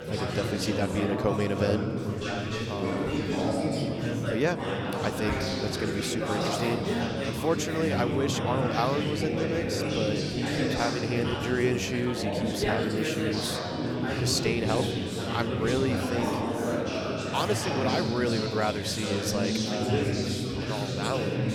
I can definitely see that being a co main event. Um but yeah, I think that's gonna be super interesting. Unfortunately, I wish Arnold Allen was in the mix, but he keeps having hand injury issues, he keeps having issues just staying healthy. I really think honestly what I really would rather see is like an, an Arnold Allen